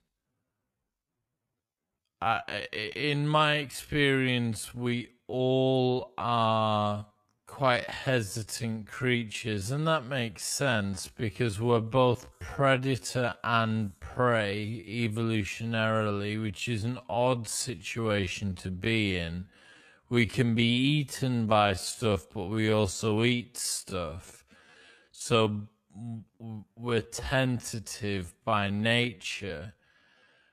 Uh, in my experience, we all are quite hesitant creatures, and that makes sense because we're both predator and prey evolutionarily, which is an odd situation to be in. We can be eaten by stuff, but we also eat stuff. So we're tentative by nature.